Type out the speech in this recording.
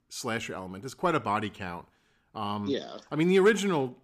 slasher element. It's quite a body count. Um yeah. I mean the original